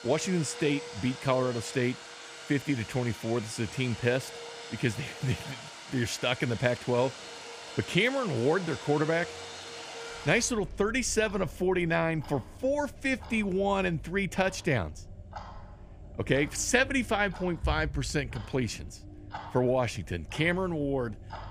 Washington State beat Colorado State fifty to twenty four. This is a team pest because they, they they're stuck in the Pac twelve. But Cameron Ward, their quarterback, nice little 37 of 49 for 451 and three touchdowns. Okay, 75.5% completions for Washington. Cameron Ward,